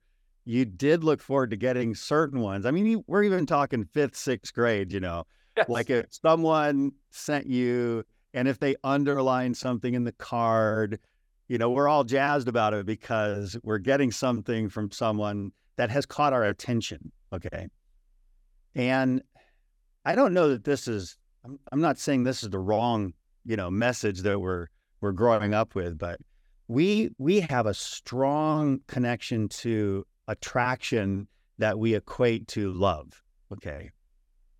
you did look forward to getting certain ones. I mean, we're even talking fifth, sixth grade, you know, yes. like if someone sent you and if they underlined something in the card, you know we're all jazzed about it because we're getting something from someone that has caught our attention okay and i don't know that this is i'm not saying this is the wrong you know message that we're we're growing up with but we we have a strong connection to attraction that we equate to love okay